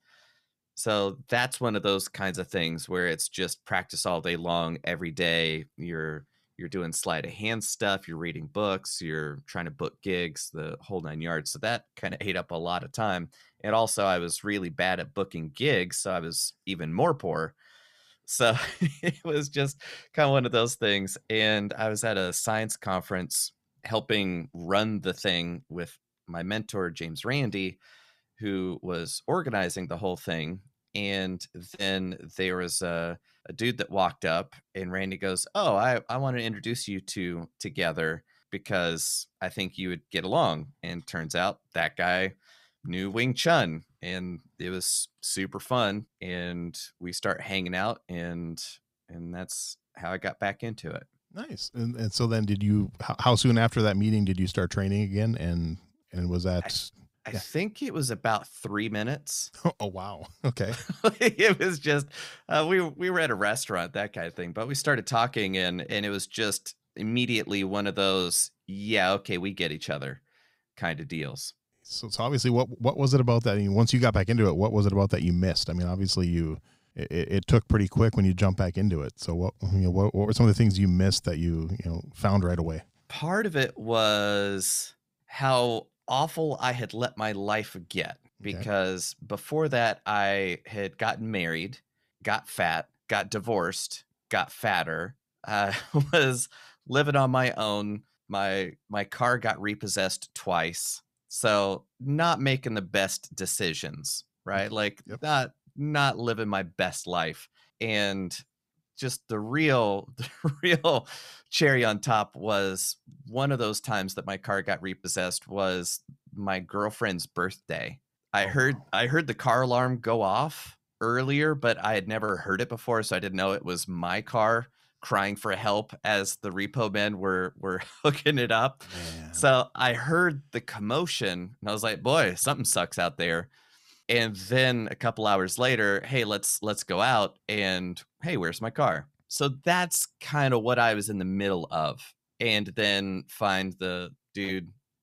so that's one of those kinds of things where it's just practice all day long every day you're you're doing sleight of hand stuff you're reading books you're trying to book gigs the whole nine yards so that kind of ate up a lot of time and also, I was really bad at booking gigs, so I was even more poor. So it was just kind of one of those things. And I was at a science conference, helping run the thing with my mentor James Randy, who was organizing the whole thing. And then there was a, a dude that walked up, and Randy goes, "Oh, I, I want to introduce you two together because I think you would get along." And turns out that guy new wing chun and it was super fun and we start hanging out and and that's how i got back into it nice and, and so then did you how, how soon after that meeting did you start training again and and was that i, I yeah. think it was about three minutes oh wow okay it was just uh, we, we were at a restaurant that kind of thing but we started talking and and it was just immediately one of those yeah okay we get each other kind of deals so it's so obviously what what was it about that I mean, once you got back into it what was it about that you missed? I mean, obviously you it, it took pretty quick when you jump back into it. So what you know, what, what were some of the things you missed that you, you know, found right away? Part of it was how awful I had let my life get because okay. before that I had gotten married, got fat, got divorced, got fatter. Uh was living on my own. My my car got repossessed twice so not making the best decisions right like yep. not not living my best life and just the real the real cherry on top was one of those times that my car got repossessed was my girlfriend's birthday i oh, heard wow. i heard the car alarm go off earlier but i had never heard it before so i didn't know it was my car Crying for help as the repo men were, were hooking it up. Man. So I heard the commotion and I was like, boy, something sucks out there. And then a couple hours later, hey, let's let's go out and hey, where's my car? So that's kind of what I was in the middle of. And then find the dude